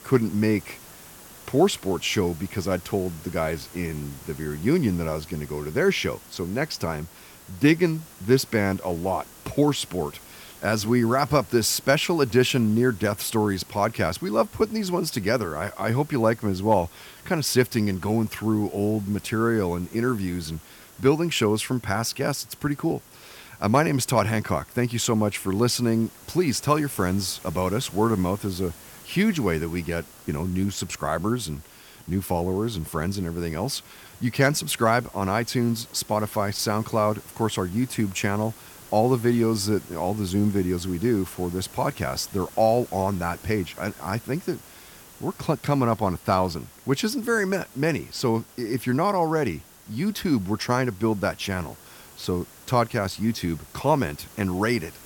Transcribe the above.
couldn't make poor sports show because I told the guys in the Vera Union that I was going to go to their show. So next time, digging this band a lot. Poor sport. As we wrap up this special edition near death stories podcast, we love putting these ones together. I, I hope you like them as well. Kind of sifting and going through old material and interviews and building shows from past guests. It's pretty cool. Uh, my name is Todd Hancock. Thank you so much for listening. Please tell your friends about us. Word of mouth is a huge way that we get you know new subscribers and new followers and friends and everything else. You can subscribe on iTunes, Spotify, SoundCloud, of course, our YouTube channel. All the videos that all the Zoom videos we do for this podcast, they're all on that page. And I think that we're coming up on a thousand, which isn't very many. So if you're not already, YouTube, we're trying to build that channel. So ToddCast YouTube, comment and rate it